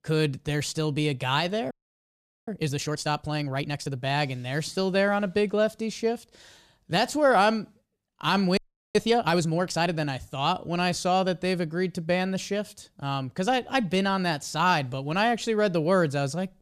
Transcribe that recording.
could there still be a guy there? Is the shortstop playing right next to the bag, and they're still there on a big lefty shift? That's where I'm. I'm with you. I was more excited than I thought when I saw that they've agreed to ban the shift because um, I I've been on that side, but when I actually read the words, I was like,